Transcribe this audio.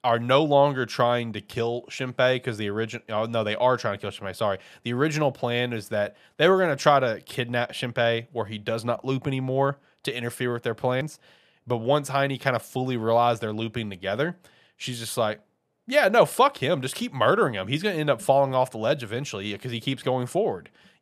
are no longer trying to kill Shimpei cuz the original oh, no they are trying to kill Shimpei sorry the original plan is that they were going to try to kidnap Shimpei where he does not loop anymore to interfere with their plans but once Heine kind of fully realized they're looping together she's just like yeah no fuck him just keep murdering him he's going to end up falling off the ledge eventually cuz he keeps going forward